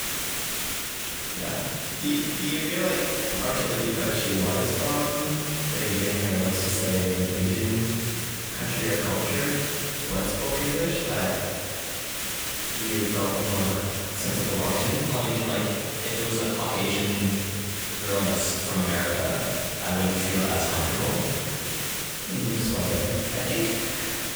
Do, do you feel like partially because she was from... Beijing, or let's just say an Asian country or culture, but spoke English that you felt more of a sense of belonging. Oh, you mean like if it was a Caucasian girl that's from America, I wouldn't feel as comfortable? I'm just wondering. I think,